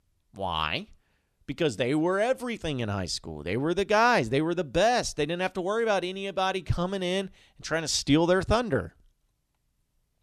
Why? Because they were everything in high school. They were the guys, they were the best. They didn't have to worry about anybody coming in and trying to steal their thunder.